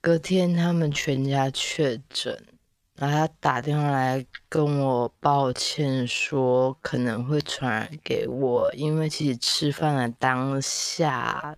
隔天他们全家确诊。然后他打电话来跟我抱歉说可能会传染给我，因为其实吃饭的当下